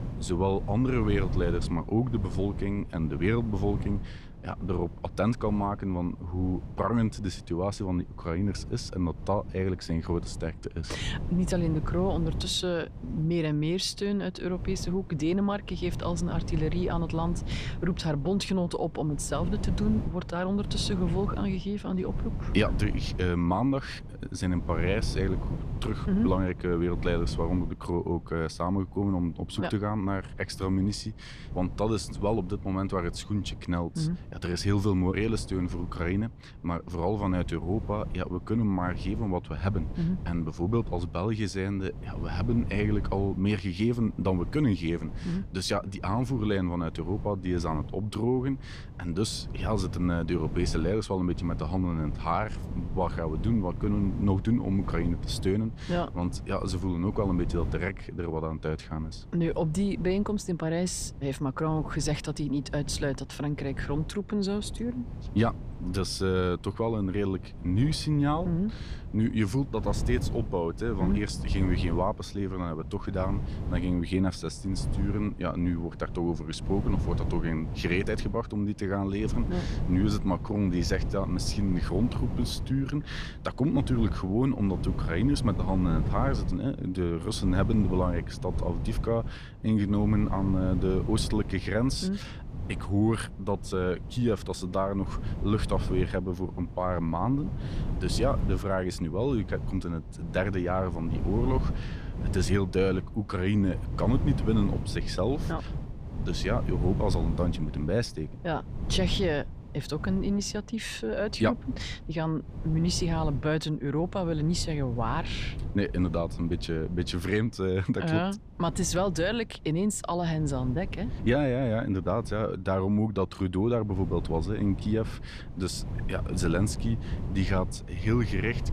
zowel andere wereldleiders, maar ook de bevolking en de wereldbevolking. Ja, erop attent kan maken van hoe prangend de situatie van de Oekraïners is en dat dat eigenlijk zijn grote sterkte is. Niet alleen de kroo, ondertussen meer en meer steun uit de Europese hoek. Denemarken geeft al zijn artillerie aan het land, roept haar bondgenoten op om hetzelfde te doen. Wordt daar ondertussen gevolg aan gegeven, aan die oproep? Ja, de, uh, maandag zijn in Parijs eigenlijk terug mm-hmm. belangrijke wereldleiders waaronder de Kro ook uh, samengekomen om op zoek ja. te gaan naar extra munitie. Want dat is wel op dit moment waar het schoentje knelt. Mm-hmm. Ja, er is heel veel morele steun voor Oekraïne. Maar vooral vanuit Europa. Ja, we kunnen maar geven wat we hebben. Mm-hmm. En bijvoorbeeld als België, zijnde. Ja, we hebben eigenlijk al meer gegeven dan we kunnen geven. Mm-hmm. Dus ja, die aanvoerlijn vanuit Europa die is aan het opdrogen. En dus ja, zitten de Europese leiders wel een beetje met de handen in het haar. Wat gaan we doen? Wat kunnen we nog doen om Oekraïne te steunen? Ja. Want ja, ze voelen ook wel een beetje dat de rek er wat aan het uitgaan is. Nu, op die bijeenkomst in Parijs heeft Macron ook gezegd dat hij niet uitsluit dat Frankrijk grondtroep. Zou sturen? Ja, dat is uh, toch wel een redelijk nieuw signaal. Mm-hmm. Nu, je voelt dat dat steeds opbouwt. Hè? van mm-hmm. Eerst gingen we geen wapens leveren, dat hebben we toch gedaan, dan gingen we geen F-16 sturen. Ja, nu wordt daar toch over gesproken of wordt dat toch in gereedheid gebracht om die te gaan leveren. Mm-hmm. Nu is het Macron die zegt ja, misschien grondroepen sturen. Dat komt natuurlijk gewoon omdat de Oekraïners met de handen in het haar zitten. Hè? De Russen hebben de belangrijke stad Avdivka ingenomen aan de oostelijke grens. Mm-hmm. Ik hoor dat uh, Kiev, dat ze daar nog luchtafweer hebben voor een paar maanden. Dus ja, de vraag is nu wel, je komt in het derde jaar van die oorlog. Het is heel duidelijk, Oekraïne kan het niet winnen op zichzelf. Ja. Dus ja, Europa zal een tandje moeten bijsteken. Ja, Tsjechië heeft ook een initiatief uitgeoepen. Ja. Die gaan munitie halen buiten Europa, willen niet zeggen waar. Nee, inderdaad, een beetje, een beetje vreemd uh, dat uh. klopt. Maar het is wel duidelijk ineens alle hens aan dek hè? Ja ja ja, inderdaad ja. Daarom ook dat Trudeau daar bijvoorbeeld was hè, in Kiev. Dus ja, Zelensky die gaat heel gericht